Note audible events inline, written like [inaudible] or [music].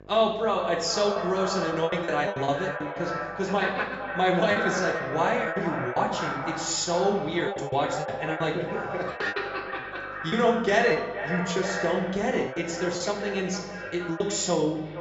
Oh, bro, it's so gross and annoying that I love it, and because because my [laughs] my wife is like, why are you watching? It's so weird to watch that, and I'm like, [laughs] you don't get it. You just don't get it. It's there's something in it looks so